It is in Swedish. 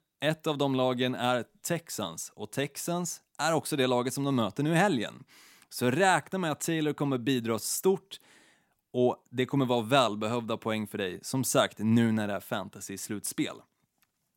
ett av de lagen är Texans och Texans är också det laget som de möter nu i helgen. Så räkna med att Taylor kommer bidra stort och det kommer vara välbehövda poäng för dig, som sagt, nu när det är fantasy slutspel.